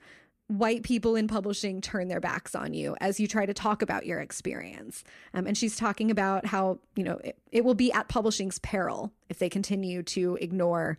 White people in publishing turn their backs on you as you try to talk about your experience. Um, and she's talking about how, you know, it, it will be at publishing's peril if they continue to ignore